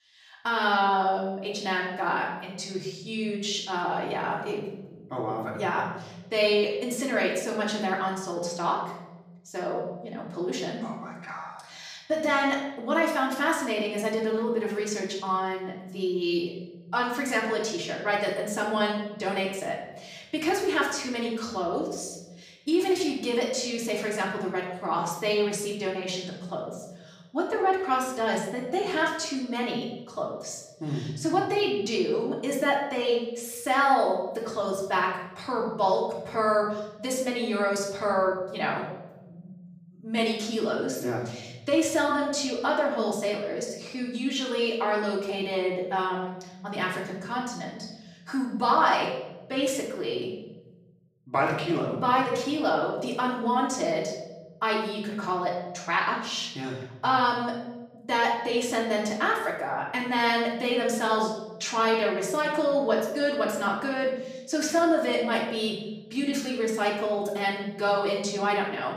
H and M got into a huge, uh, yeah. It, oh wow. Yeah, they incinerate so much of their unsold stock. So you know, pollution. Oh my god. But then, what I found fascinating is I did a little bit of research on the, on, for example, a T-shirt, right? That and someone donates it because we have too many clothes. Even if you give it to, say, for example, the Red Cross, they receive donations of clothes. What the Red Cross does is that they have too many clothes, hmm. so what they do is that they sell the clothes back per bulk, per this many euros per you know many kilos. Yeah, they sell them to other wholesalers who usually are located um, on the African continent, who buy basically buy the kilo, buy the kilo, the unwanted, i.e., you could call it. Trash yeah. um, that they send then to Africa. And then they themselves try to recycle what's good, what's not good. So some of it might be beautifully recycled and go into, I don't know,